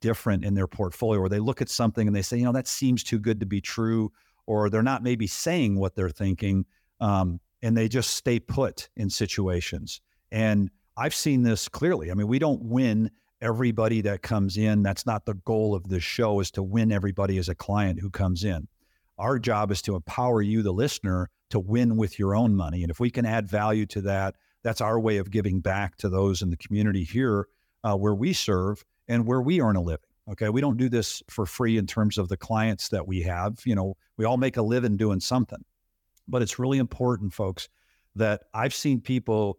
different in their portfolio or they look at something and they say you know that seems too good to be true or they're not maybe saying what they're thinking um, and they just stay put in situations and i've seen this clearly i mean we don't win Everybody that comes in, that's not the goal of this show is to win everybody as a client who comes in. Our job is to empower you, the listener, to win with your own money. And if we can add value to that, that's our way of giving back to those in the community here uh, where we serve and where we earn a living. Okay. We don't do this for free in terms of the clients that we have. You know, we all make a living doing something, but it's really important, folks, that I've seen people